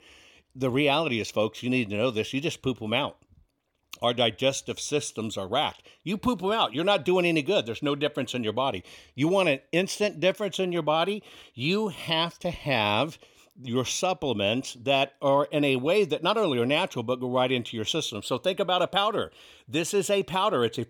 The reality is, folks, you need to know this. You just poop them out. Our digestive systems are racked. You poop them out, you're not doing any good. There's no difference in your body. You want an instant difference in your body? You have to have your supplements that are in a way that not only are natural, but go right into your system. So think about a powder. This is a powder, it's a